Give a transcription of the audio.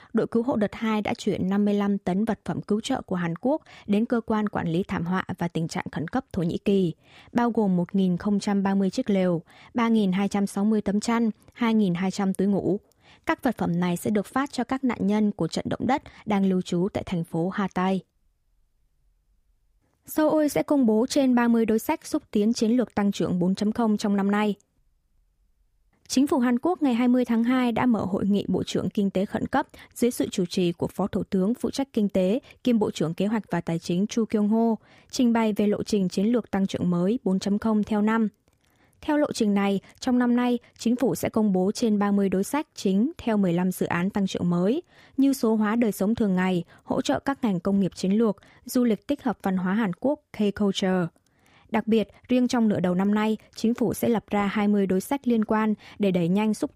đội cứu hộ đợt 2 đã chuyển 55 tấn vật phẩm cứu trợ của Hàn Quốc đến cơ quan quản lý thảm họa và tình trạng khẩn cấp Thổ Nhĩ Kỳ, bao gồm 1.030 chiếc lều, 3.260 tấm chăn, 2.200 túi ngủ. Các vật phẩm này sẽ được phát cho các nạn nhân của trận động đất đang lưu trú tại thành phố Hatay. Seoul sẽ công bố trên 30 đối sách xúc tiến chiến lược tăng trưởng 4.0 trong năm nay. Chính phủ Hàn Quốc ngày 20 tháng 2 đã mở hội nghị Bộ trưởng Kinh tế khẩn cấp dưới sự chủ trì của Phó Thủ tướng Phụ trách Kinh tế kiêm Bộ trưởng Kế hoạch và Tài chính Chu Kyung-ho trình bày về lộ trình chiến lược tăng trưởng mới 4.0 theo năm. Theo lộ trình này, trong năm nay, chính phủ sẽ công bố trên 30 đối sách chính theo 15 dự án tăng trưởng mới, như số hóa đời sống thường ngày, hỗ trợ các ngành công nghiệp chiến lược, du lịch tích hợp văn hóa Hàn Quốc K-culture. Đặc biệt, riêng trong nửa đầu năm nay, chính phủ sẽ lập ra 20 đối sách liên quan để đẩy nhanh xúc